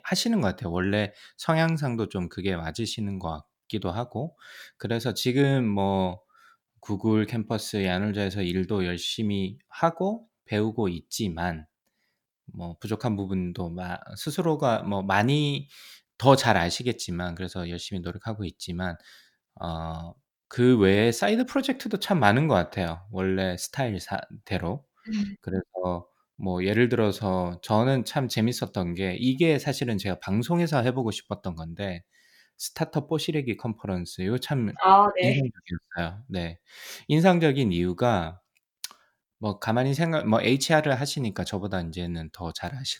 하시는 것 같아요 원래 성향상도 좀 그게 맞으시는 것 같기도 하고 그래서 지금 뭐 구글 캠퍼스 야놀자 에서 일도 열심히 하고 배우고 있지만 뭐 부족한 부분도 마 스스로가 뭐 많이 더잘 아시겠지만 그래서 열심히 노력하고 있지만 어그 외에 사이드 프로젝트도 참 많은 것 같아요. 원래 스타일 사태로. 음. 그래서, 뭐, 예를 들어서, 저는 참 재밌었던 게, 이게 사실은 제가 방송에서 해보고 싶었던 건데, 스타트업 뽀시래기 컨퍼런스, 이참 아, 네. 인상적이었어요. 네. 인상적인 이유가, 뭐, 가만히 생각, 뭐, HR을 하시니까 저보다 이제는 더 잘하실